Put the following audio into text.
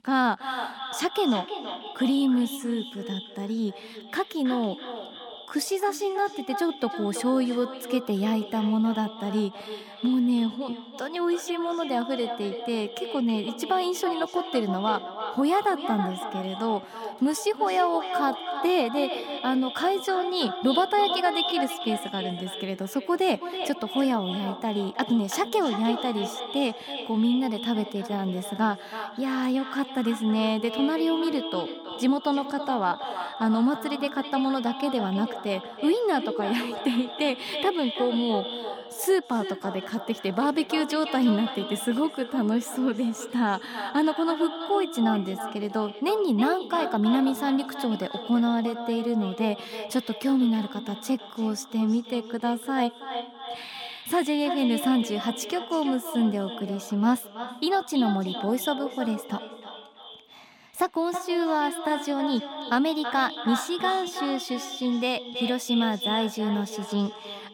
か鮭のクリームスープだったり牡蠣の串刺しになっててちょっとこう醤油をつけて焼いたものだったりもうね本当に美味しいものであふれていて結構ね一番印象に残ってるのはホヤだったんですけれど蒸しホヤを買って。でであの会場に炉端焼きができるスペースがあるんですけれどそこでちょっとホヤを焼いたりあとね鮭を焼いたりしてこうみんなで食べていたんですがいやーよかったですね。で隣を見ると地元の方はあのお祭りで買ったものだけではなくてウインナーとか焼いていて多分こうもうスーパーとかで買ってきてバーベキュー状態になっていてすごく楽しそうでしたあのこの「復興市」なんですけれど年に何回か南三陸町で行われているのでちょっと興味のある方チェックをしてみてくださいさあ JFN38 曲を結んでお送りします。命の森ボイスオブフォレストさあ今週はスタジオにアメリカミシガン州出身で広島在住の詩人